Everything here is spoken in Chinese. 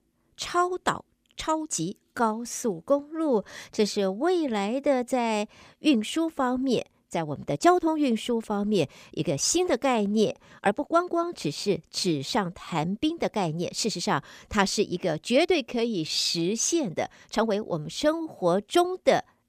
超导超级高速公路，这是未来的在运输方面，在我们的交通运输方面一个新的概念，而不光光只是纸上谈兵的概念。事实上，它是一个绝对可以实现的，成为我们生活中的